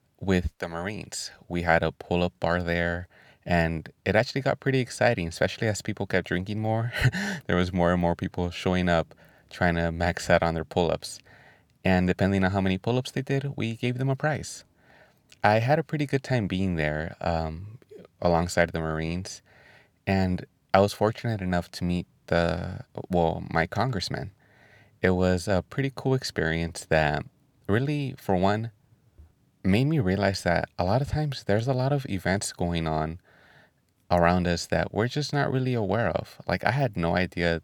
with the Marines, we had a pull-up bar there, and it actually got pretty exciting, especially as people kept drinking more. there was more and more people showing up trying to max out on their pull-ups. And depending on how many pull-ups they did, we gave them a prize. I had a pretty good time being there um, alongside the Marines, and I was fortunate enough to meet the, well, my congressman. It was a pretty cool experience that really, for one, Made me realize that a lot of times there's a lot of events going on around us that we're just not really aware of. Like, I had no idea